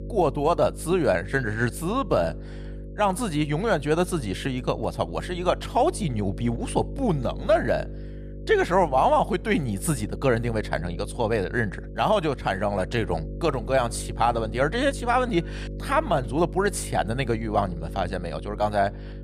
过多的资源，甚至是资本，让自己永远觉得自己是一个，我操，我是一个超级牛逼、无所不能的人。这个时候往往会对你自己的个人定位产生一个错位的认知，然后就产生了这种各种各样奇葩的问题。而这些奇葩问题，它满足的不是钱的那个欲望，你们发现没有？就是刚才